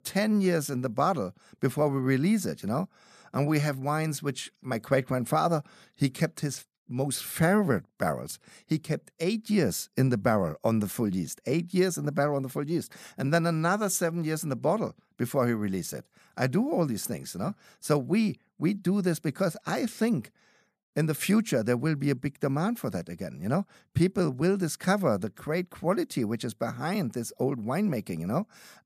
10 years in the bottle before we release it, you know. And we have wines which my great grandfather, he kept his most favorite barrels, he kept eight years in the barrel on the full yeast, eight years in the barrel on the full yeast, and then another seven years in the bottle before he released it. I do all these things, you know. So we we do this because I think in the future there will be a big demand for that again. You know, people will discover the great quality which is behind this old winemaking. You know,